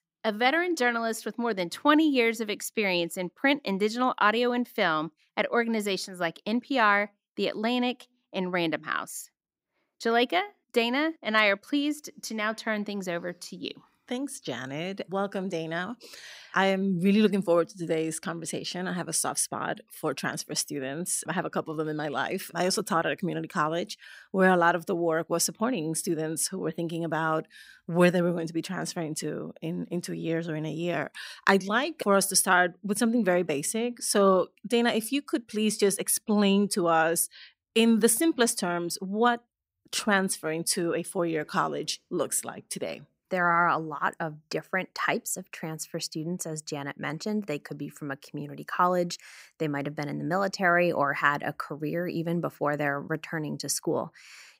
a veteran journalist with more than 20 years of experience in print and digital audio and film at organizations like npr the atlantic and random house jaleka dana and i are pleased to now turn things over to you Thanks, Janet. Welcome, Dana. I am really looking forward to today's conversation. I have a soft spot for transfer students. I have a couple of them in my life. I also taught at a community college where a lot of the work was supporting students who were thinking about where they were going to be transferring to in two years or in a year. I'd like for us to start with something very basic. So, Dana, if you could please just explain to us, in the simplest terms, what transferring to a four year college looks like today. There are a lot of different types of transfer students, as Janet mentioned. They could be from a community college, they might have been in the military, or had a career even before they're returning to school.